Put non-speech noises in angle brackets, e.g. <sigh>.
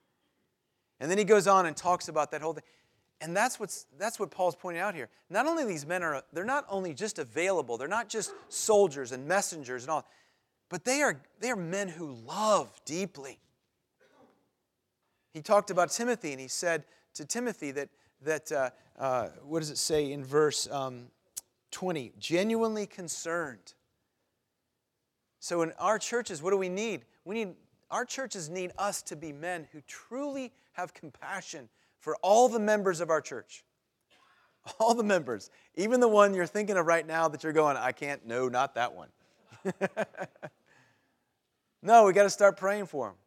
and then he goes on and talks about that whole thing and that's, that's what paul's pointing out here not only are these men are they're not only just available they're not just soldiers and messengers and all but they are, they are men who love deeply he talked about timothy and he said to timothy that, that uh, uh, what does it say in verse um, 20 genuinely concerned so in our churches what do we need we need our churches need us to be men who truly have compassion for all the members of our church, all the members, even the one you're thinking of right now that you're going. I can't. No, not that one. <laughs> no, we got to start praying for them.